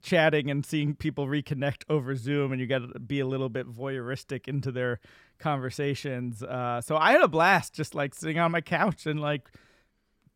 chatting and seeing people reconnect over zoom and you got to be a little bit voyeuristic into their conversations uh so i had a blast just like sitting on my couch and like